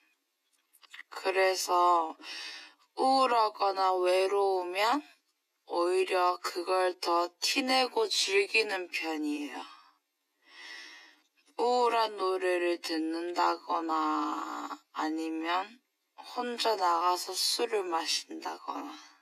그래서 우울하거나 외로우면 오히려 그걸 더 티내고 즐기는 편이에요. 우울한 노래를 듣는다거나 아니면 혼자 나가서 술을 마신다거나.